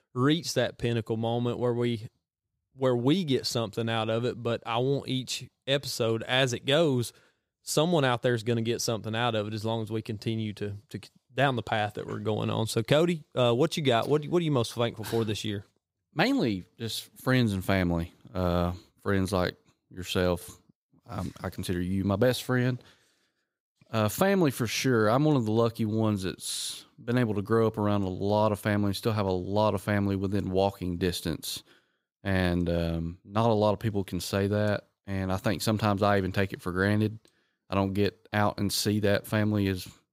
reach that pinnacle moment where we, where we get something out of it. But I want each episode as it goes, someone out there is going to get something out of it as long as we continue to, to down the path that we're going on. So Cody, uh, what you got, What what are you most thankful for this year? Mainly just friends and family. Uh, friends like yourself, I'm, I consider you my best friend. Uh, family for sure. I'm one of the lucky ones that's been able to grow up around a lot of family and still have a lot of family within walking distance. And um, not a lot of people can say that. And I think sometimes I even take it for granted. I don't get out and see that family as